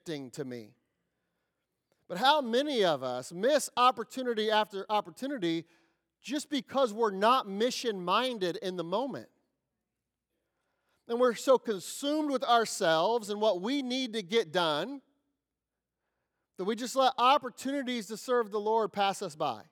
to me. But how many of us miss opportunity after opportunity just because we're not mission-minded in the moment? and we're so consumed with ourselves and what we need to get done that we just let opportunities to serve the Lord pass us by.